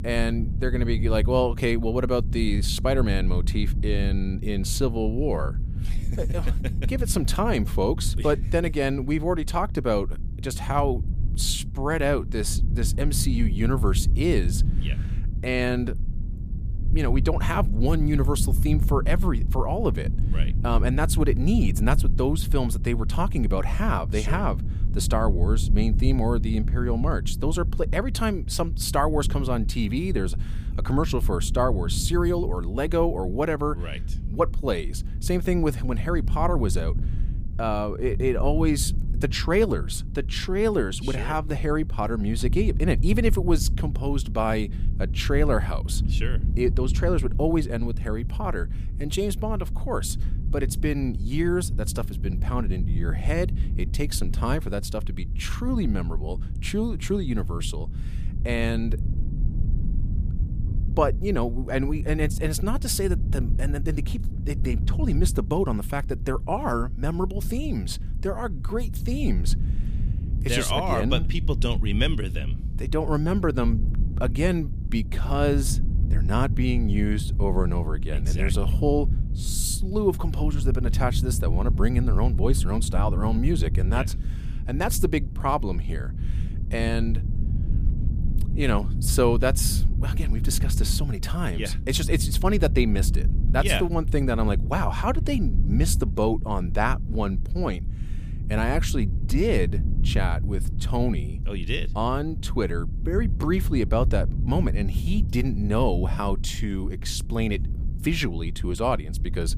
And they're going to be like, well, okay, well, what about the Spider Man motif in in Civil War? give it some time folks but then again we've already talked about just how spread out this this MCU universe is yeah and you know, we don't have one universal theme for every, for all of it. Right. Um, and that's what it needs. And that's what those films that they were talking about have. They sure. have the Star Wars main theme or the Imperial March. Those are, pl- every time some Star Wars comes on TV, there's a commercial for a Star Wars serial or Lego or whatever. Right. What plays? Same thing with when Harry Potter was out. Uh, it, it always. The trailers, the trailers would sure. have the Harry Potter music in it, even if it was composed by a trailer house. Sure. It, those trailers would always end with Harry Potter and James Bond, of course, but it's been years that stuff has been pounded into your head. It takes some time for that stuff to be truly memorable, truly, truly universal. And but you know and we and it's and it's not to say that the, and then they keep they, they totally missed the boat on the fact that there are memorable themes there are great themes it's there just, are again, but people don't remember them they don't remember them again because they're not being used over and over again that's and it. there's a whole slew of composers that have been attached to this that want to bring in their own voice their own style their own music and that's right. and that's the big problem here and you know so that's well, again, we've discussed this so many times. Yeah. it's just it's it's funny that they missed it. that's yeah. the one thing that I'm like, wow, how did they miss the boat on that one point? And I actually did chat with Tony. Oh, you did on Twitter very briefly about that moment, and he didn't know how to explain it visually to his audience because